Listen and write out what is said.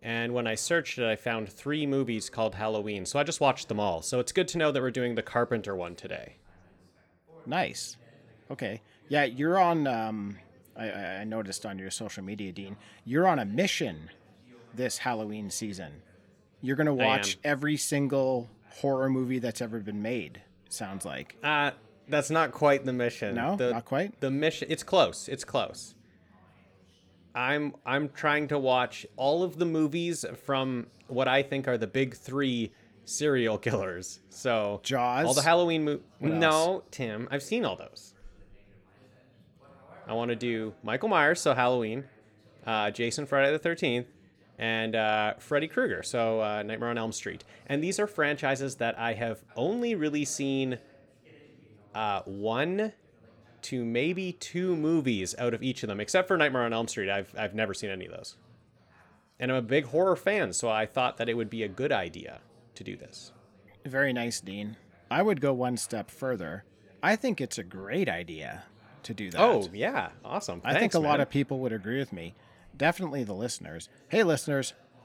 And when I searched it, I found three movies called Halloween. So I just watched them all. So it's good to know that we're doing the Carpenter one today. Nice. Okay. Yeah, you're on, um, I, I noticed on your social media, Dean, you're on a mission this Halloween season. You're going to watch every single horror movie that's ever been made sounds like uh that's not quite the mission. No, the, not quite. The mission it's close. It's close. I'm I'm trying to watch all of the movies from what I think are the big 3 serial killers. So, Jaws, all the Halloween movies. No, else? Tim, I've seen all those. I want to do Michael Myers so Halloween, uh Jason Friday the 13th and uh freddy krueger so uh, nightmare on elm street and these are franchises that i have only really seen uh one to maybe two movies out of each of them except for nightmare on elm street i've i've never seen any of those and i'm a big horror fan so i thought that it would be a good idea to do this very nice dean i would go one step further i think it's a great idea to do that oh yeah awesome Thanks, i think man. a lot of people would agree with me definitely the listeners hey listeners